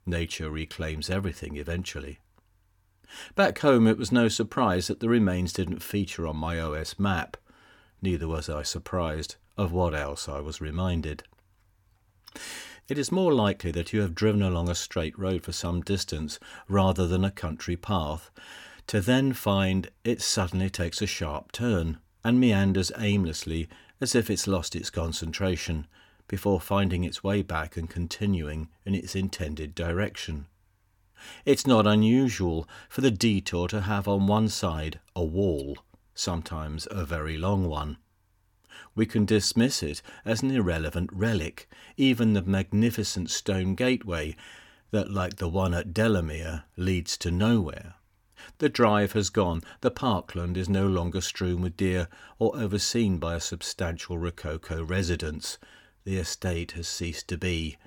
Nature reclaims everything eventually. Back home it was no surprise that the remains didn't feature on my O.S. map. Neither was I surprised of what else I was reminded. It is more likely that you have driven along a straight road for some distance rather than a country path. To then find it suddenly takes a sharp turn and meanders aimlessly as if it's lost its concentration before finding its way back and continuing in its intended direction. It's not unusual for the detour to have on one side a wall, sometimes a very long one. We can dismiss it as an irrelevant relic, even the magnificent stone gateway that, like the one at Delamere, leads to nowhere. The drive has gone. The parkland is no longer strewn with deer or overseen by a substantial rococo residence. The estate has ceased to be